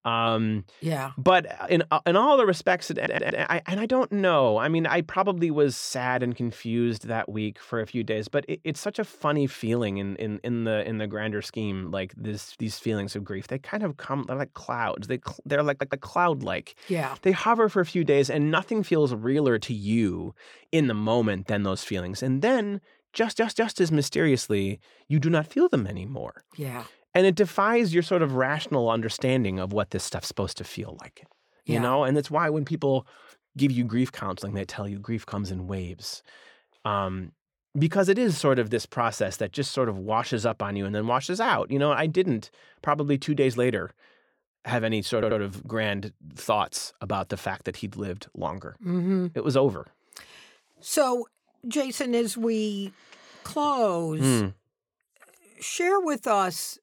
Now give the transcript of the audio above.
Um. Yeah. But in uh, in all the respects, and I, and I don't know. I mean, I probably was sad and confused that week for a few days. But it, it's such a funny feeling. In in in the in the grander scheme, like this, these feelings of grief, they kind of come. They're like clouds. They cl- they're like cloud like. Yeah. They hover for a few days, and nothing feels realer to you in the moment than those feelings. And then, just as mysteriously, you do not feel them anymore. Yeah. And it defies your sort of rational understanding of what this stuff's supposed to feel like, you yeah. know, And that's why when people give you grief counseling, they tell you grief comes in waves, um, because it is sort of this process that just sort of washes up on you and then washes out. You know, I didn't probably two days later have any sort of grand thoughts about the fact that he'd lived longer. Mm-hmm. It was over, so Jason, as we close. Mm. Share with us